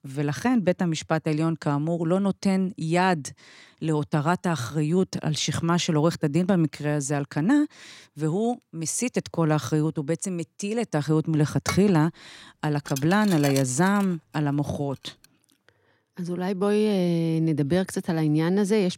ולכן בית המשפט העליון, כאמור, לא נותן יד להותרת האחריות על שכמה של עורכת הדין, במקרה הזה, על כנה, והוא מסיט את כל האחריות, הוא בעצם מטיל את האחריות מלכתחילה על הקבלן, על היזם, על המוכרות. אז אולי בואי נדבר קצת על העניין הזה.